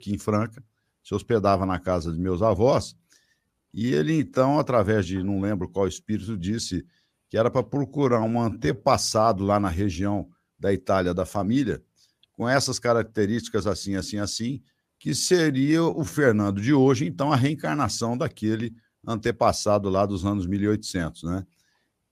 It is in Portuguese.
em Franca, se hospedava na casa de meus avós. E ele, então, através de não lembro qual espírito, disse que era para procurar um antepassado lá na região da Itália da Família com essas características assim, assim, assim, que seria o Fernando de hoje, então a reencarnação daquele antepassado lá dos anos 1800. Né?